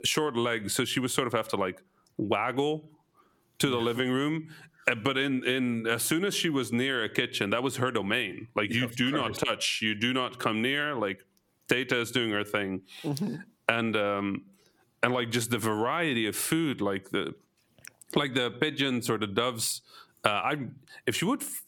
short legs, so she would sort of have to like waggle to the living room. But in, in as soon as she was near a kitchen, that was her domain. Like yeah, you do crazy. not touch, you do not come near, like Tata is doing her thing. and um, and like just the variety of food, like the like the pigeons or the doves. Uh, I if you would